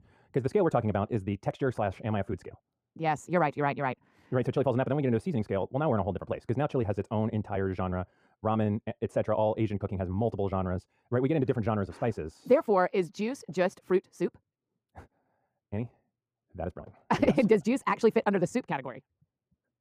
mm. the scale we're talking about is the texture slash am I a food scale? Yes, you're right. You're right. You're right. Right, so chili falls in that, but then we get into a seasoning scale. Well, now we're in a whole different place because now chili has its own entire genre. Ramen, etc., all Asian cooking has multiple genres. Right? We get into different genres of spices. Therefore, is juice just fruit soup? Annie, that is brilliant. Does juice actually fit under the soup category?